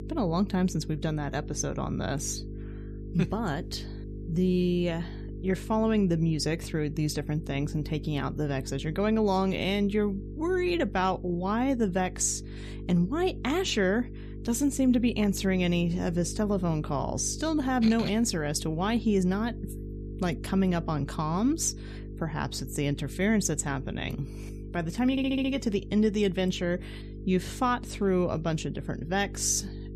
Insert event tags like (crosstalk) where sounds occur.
been a long time since we've done that episode on this. (laughs) but the uh, you're following the music through these different things and taking out the Vex as you're going along, and you're worried about why the Vex and why Asher doesn't seem to be answering any of his telephone calls. Still have no answer (laughs) as to why he is not like coming up on comms. Perhaps it's the interference that's happening. By the time you get to the end of the adventure, you've fought through a bunch of different Vex